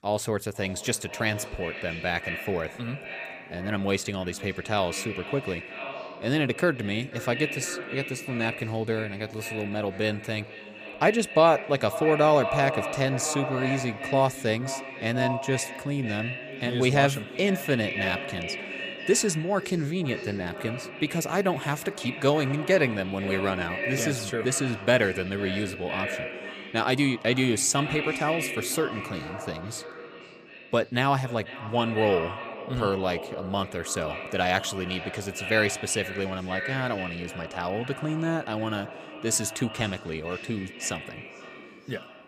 all sorts of things just to transport them back and forth. Mm-hmm. And then I'm wasting all these paper towels super quickly. And then it occurred to me, if I get this we got this little napkin holder and I got this little metal bin thing, I just bought like a $4 pack of 10 super easy cloth things and then just clean them and we have them. infinite napkins. This is more convenient than napkins because I don't have to keep going and getting them when we run out. This yeah, is this is better than the reusable option. Now I do I do use some paper towels for certain cleaning things. But now I have like one roll mm-hmm. per like a month or so that I actually need because it's very specifically when I'm like, ah, I don't want to use my towel to clean that. I want to this is too chemically or too something. Yeah.